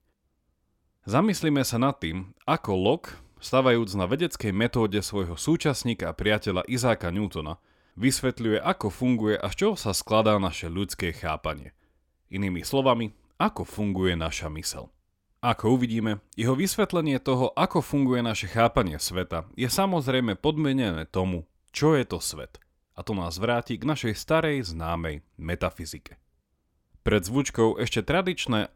Zamyslíme sa nad tým, ako Lok: stavajúc na vedeckej metóde svojho súčasníka a priateľa Izáka Newtona, vysvetľuje, ako funguje a z čoho sa skladá naše ľudské chápanie. Inými slovami, ako funguje naša mysel. Ako uvidíme, jeho vysvetlenie toho, ako funguje naše chápanie sveta, je samozrejme podmenené tomu, čo je to svet. A to nás vráti k našej starej známej metafyzike. Pred zvučkou ešte tradičné